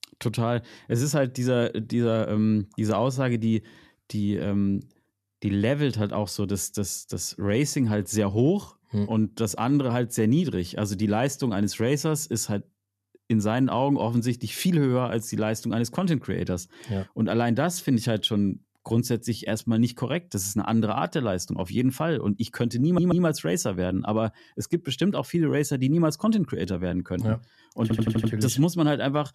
Total. Es ist halt dieser, dieser, ähm, diese Aussage, die, die, ähm, die levelt halt auch so, dass, das, das Racing halt sehr hoch hm. und das andere halt sehr niedrig. Also die Leistung eines Racers ist halt in seinen Augen offensichtlich viel höher als die Leistung eines Content Creators. Ja. Und allein das finde ich halt schon. Grundsätzlich erstmal nicht korrekt. Das ist eine andere Art der Leistung, auf jeden Fall. Und ich könnte niemals Racer werden. Aber es gibt bestimmt auch viele Racer, die niemals Content Creator werden können. Ja, und natürlich. das muss man halt einfach